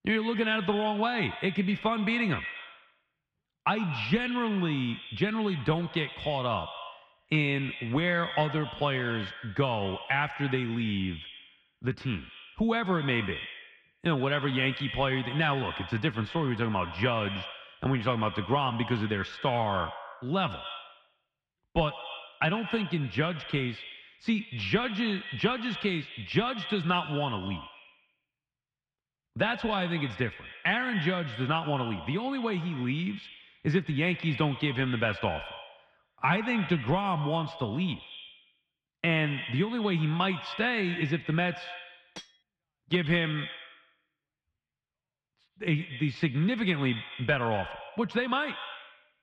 You're looking at it the wrong way. It could be fun beating him. I generally generally don't get caught up in where other players go after they leave the team, whoever it may be, you know, whatever Yankee player. You think. Now, look, it's a different story. We're talking about Judge and when you're talking about DeGrom because of their star level but I don't think in judge case see judge's, judge's case judge does not want to leave that's why I think it's different Aaron Judge does not want to leave the only way he leaves is if the Yankees don't give him the best offer I think DeGrom wants to leave and the only way he might stay is if the Mets give him The significantly better offer, which they might.